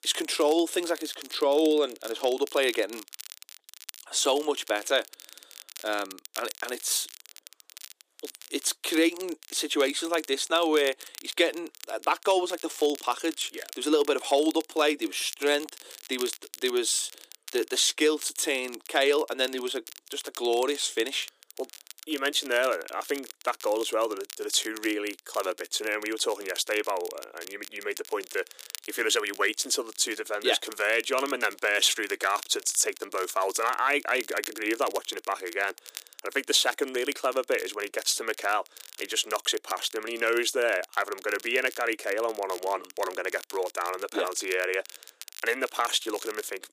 control things like his control and, and his hold up play are getting so much better um and and it's it's creating situations like this now where he's getting that goal was like the full package yeah. there was a little bit of hold up play there was strength there was there was the the skill to tame kale and then there was a just a glorious finish you mentioned there, I think that goal as well, there are, there are two really clever bits in it. And we were talking yesterday about, and you, you made the point that you feel as though you wait until the two defenders yeah. converge on him and then burst through the gap to, to take them both out. And I, I I agree with that, watching it back again. And I think the second really clever bit is when he gets to Mikel and he just knocks it past him and he knows there, either I'm going to be in a Gary Kale on one-on-one mm-hmm. or I'm going to get brought down in the penalty yeah. area. And in the past, you look at him and think,